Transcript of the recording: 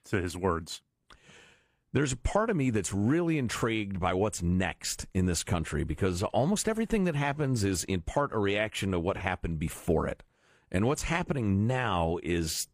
to his words there's a part of me that's really intrigued by what's next in this country because almost everything that happens is in part a reaction to what happened before it and what's happening now is